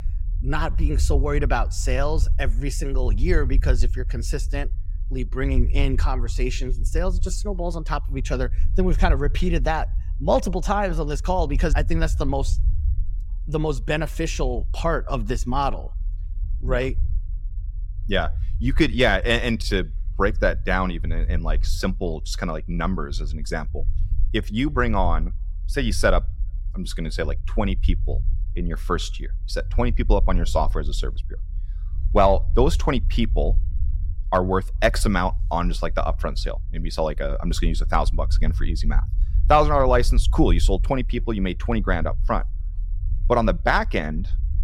not being so worried about sales every single year because if you're consistently bringing in conversations and sales just snowballs on top of each other then we've kind of repeated that multiple times on this call because i think that's the most the most beneficial part of this model right yeah, yeah. you could yeah and, and to break that down even in, in like simple just kind of like numbers as an example if you bring on, say you set up, I'm just going to say like 20 people in your first year, you set 20 people up on your software as a service bureau. Well, those 20 people are worth X amount on just like the upfront sale. Maybe you sell like a, I'm just going to use a thousand bucks again for easy math. $1,000 license, cool. You sold 20 people, you made 20 grand upfront. But on the back end,